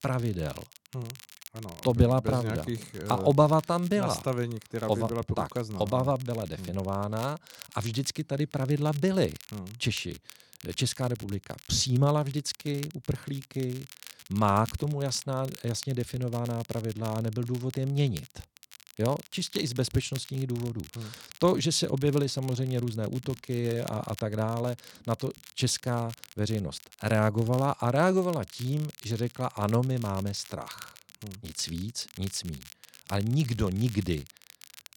pravidel. Hmm. Ano, to byla bez pravda. Nějakých, a obava tam byla. Nastavení, která by Ova, byla tak, obava byla definována hmm. a vždycky tady pravidla byly. Hmm. Češi. Česká republika přijímala vždycky uprchlíky, má k tomu jasná, jasně definována pravidla a nebyl důvod je měnit. Jo? Čistě i z bezpečnostních důvodů. Hmm. To, že se objevily samozřejmě různé útoky a, a tak dále, na to česká veřejnost reagovala a reagovala tím, že řekla: Ano, my máme strach. Nic víc, nic mí. Ale nikdo nikdy,